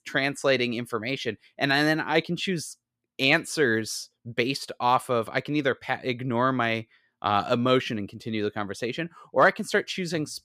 translating information and then I can choose answers based off of I can either pa- ignore my uh, emotion and continue the conversation or I can start choosing sp-